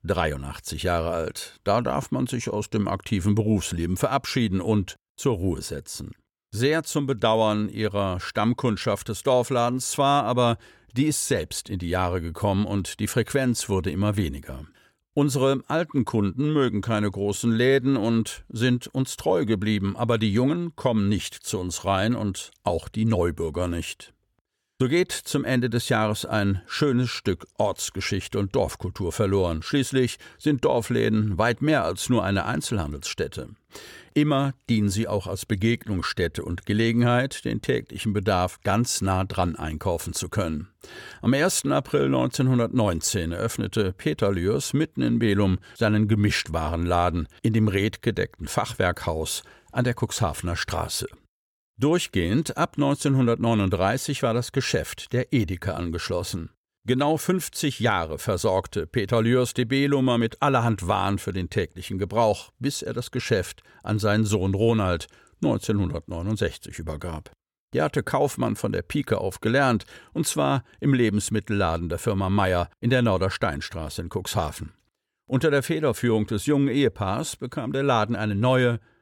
83 Jahre alt. Da darf man sich aus dem aktiven Berufsleben verabschieden und zur Ruhe setzen. Sehr zum Bedauern ihrer Stammkundschaft des Dorfladens zwar, aber die ist selbst in die Jahre gekommen, und die Frequenz wurde immer weniger. Unsere alten Kunden mögen keine großen Läden und sind uns treu geblieben, aber die Jungen kommen nicht zu uns rein und auch die Neubürger nicht. So geht zum Ende des Jahres ein schönes Stück Ortsgeschichte und Dorfkultur verloren. Schließlich sind Dorfläden weit mehr als nur eine Einzelhandelsstätte. Immer dienen sie auch als Begegnungsstätte und Gelegenheit, den täglichen Bedarf ganz nah dran einkaufen zu können. Am 1. April 1919 eröffnete Peter Lührs mitten in Belum seinen Gemischtwarenladen in dem redgedeckten Fachwerkhaus an der Cuxhavener Straße. Durchgehend ab 1939 war das Geschäft der Edike angeschlossen. Genau 50 Jahre versorgte Peter Lührs die Belumer mit allerhand Waren für den täglichen Gebrauch, bis er das Geschäft an seinen Sohn Ronald 1969 übergab. Der hatte Kaufmann von der Pike auf gelernt, und zwar im Lebensmittelladen der Firma Meyer in der Nordersteinstraße in Cuxhaven. Unter der Federführung des jungen Ehepaars bekam der Laden eine neue,